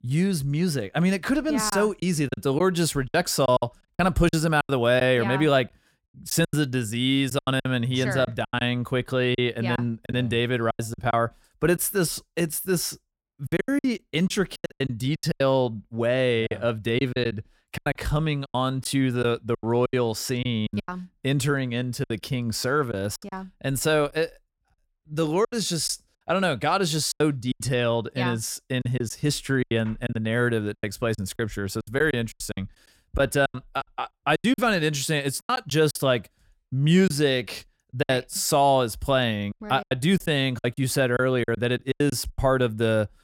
use music. I mean it could have been yeah. so easy that the Lord just rejects Saul, kind of pushes him out of the way yeah. or maybe like Sends a disease on him, and he sure. ends up dying quickly. And yeah. then, and then yeah. David rises to power. But it's this, it's this very intricate and detailed way yeah. of David kind of coming onto the the royal scene, yeah. entering into the king's service. Yeah. And so, it, the Lord is just—I don't know—God is just so detailed yeah. in his in his history and and the narrative that takes place in Scripture. So it's very interesting but um, I, I do find it interesting it's not just like music that right. saul is playing right. I, I do think like you said earlier that it is part of the